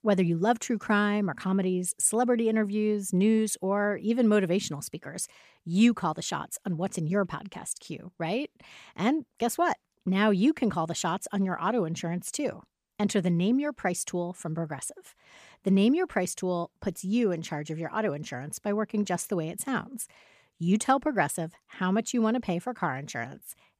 whether you love true crime or comedies, celebrity interviews, news, or even motivational speakers, you call the shots on what's in your podcast queue, right? And guess what? Now you can call the shots on your auto insurance, too. Enter the Name Your Price tool from Progressive. The Name Your Price tool puts you in charge of your auto insurance by working just the way it sounds. You tell Progressive how much you want to pay for car insurance,